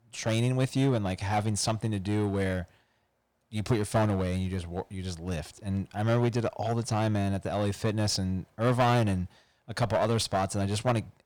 training with you and like having something to do where you put your phone away and you just you just lift and i remember we did it all the time man at the la fitness and irvine and a couple other spots, and I just want